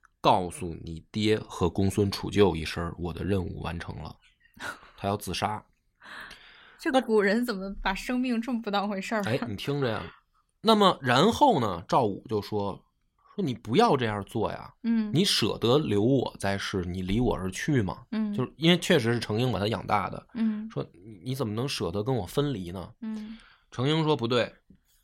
告诉你爹和公孙楚舅一声，我的任务完成了，他要自杀，这个古人怎么把生命这么不当回事儿、啊啊？哎，你听着呀，那么然后呢，赵武就说。说你不要这样做呀，嗯，你舍得留我在世，你离我而去吗？嗯，就是因为确实是程英把他养大的，嗯，说你怎么能舍得跟我分离呢？嗯，程英说不对